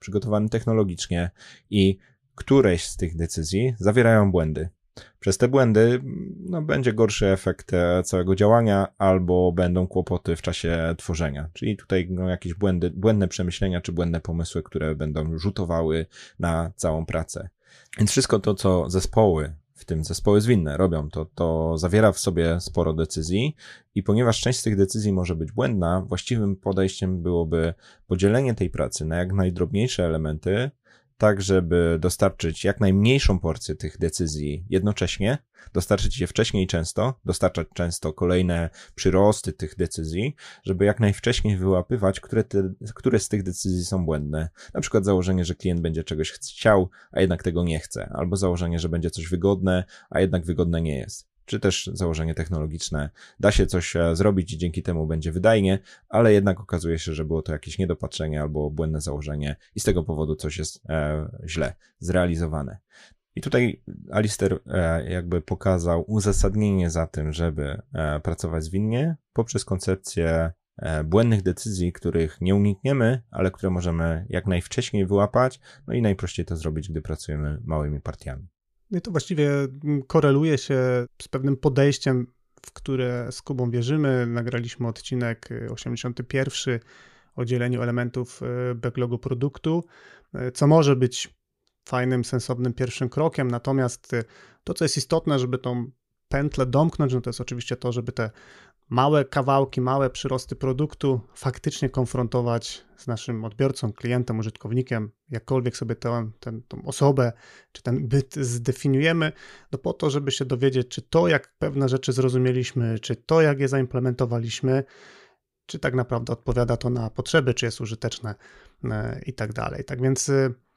technologicznie i któreś z tych decyzji zawierają błędy. Przez te błędy no, będzie gorszy efekt całego działania, albo będą kłopoty w czasie tworzenia. Czyli tutaj są jakieś błędy, błędne przemyślenia czy błędne pomysły, które będą rzutowały na całą pracę. Więc wszystko to, co zespoły, w tym zespoły zwinne robią, to, to zawiera w sobie sporo decyzji i ponieważ część z tych decyzji może być błędna, właściwym podejściem byłoby podzielenie tej pracy na jak najdrobniejsze elementy, tak, żeby dostarczyć jak najmniejszą porcję tych decyzji jednocześnie, dostarczyć je wcześniej i często, dostarczać często kolejne przyrosty tych decyzji, żeby jak najwcześniej wyłapywać, które, te, które z tych decyzji są błędne. Na przykład założenie, że klient będzie czegoś chciał, a jednak tego nie chce, albo założenie, że będzie coś wygodne, a jednak wygodne nie jest. Czy też założenie technologiczne? Da się coś zrobić i dzięki temu będzie wydajnie, ale jednak okazuje się, że było to jakieś niedopatrzenie albo błędne założenie i z tego powodu coś jest e, źle zrealizowane. I tutaj Alister jakby pokazał uzasadnienie za tym, żeby pracować zwinnie poprzez koncepcję błędnych decyzji, których nie unikniemy, ale które możemy jak najwcześniej wyłapać, no i najprościej to zrobić, gdy pracujemy małymi partiami. I to właściwie koreluje się z pewnym podejściem, w które z Kubą wierzymy. Nagraliśmy odcinek 81 o dzieleniu elementów backlogu produktu, co może być fajnym, sensownym pierwszym krokiem. Natomiast to, co jest istotne, żeby tą pętlę domknąć, no to jest oczywiście to, żeby te. Małe kawałki, małe przyrosty produktu faktycznie konfrontować z naszym odbiorcą, klientem, użytkownikiem, jakkolwiek sobie tę osobę czy ten byt zdefiniujemy, no po to, żeby się dowiedzieć, czy to, jak pewne rzeczy zrozumieliśmy, czy to, jak je zaimplementowaliśmy, czy tak naprawdę odpowiada to na potrzeby, czy jest użyteczne i tak dalej. Tak więc